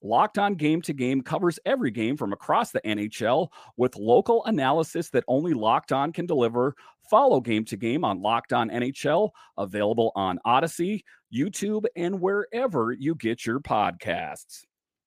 Locked On Game to Game covers every game from across the NHL with local analysis that only Locked On can deliver. Follow Game to Game on Locked On NHL, available on Odyssey, YouTube, and wherever you get your podcasts.